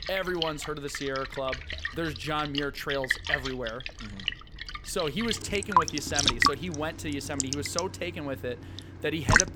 everyone's heard of the sierra club there's john muir trails everywhere mm-hmm. so he was taken with yosemite so he went to yosemite he was so taken with it that he, up,